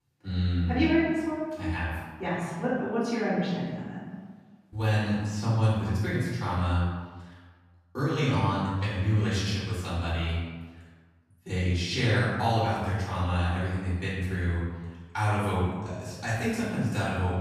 Mm-hmm. Have you heard of this one? I have. Yes. What what's your understanding of it? When someone who has experienced trauma early on in a new relationship with somebody, they share all about their trauma and everything they've been through. Out of a, uh, I think sometimes it's out of a,